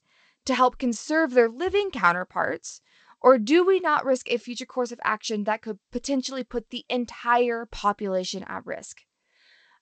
To help conserve their living counterparts? Or do we not risk a future course of action that could potentially put the entire population at risk?